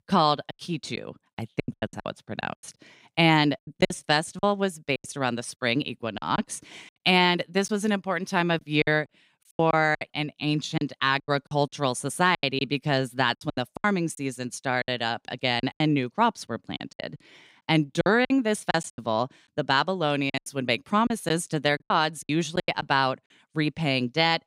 called Akitu. I think that's how it's pronounced. And this festival was based around the spring equinox and this was an important time of year for an ancient agricultural society, because that's when the farming season started up again and new crops were planted. And during this festival, the Babylonians would make promises to their gods, usually about repaying debt